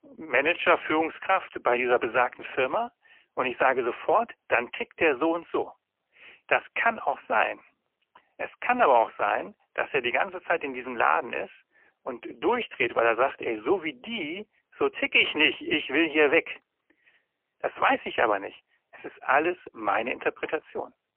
Manager, Führungskraft bei dieser besagten Firma, und ich sage sofort, dann tickt der so und so. Das kann auch sein, es kann aber auch sein, dass er die ganze Zeit in diesem Laden ist und durchdreht, weil er sagt, ey, so wie die, so tick ich nicht, ich will hier weg. Das weiß ich aber nicht. Es ist alles meine Interpretation.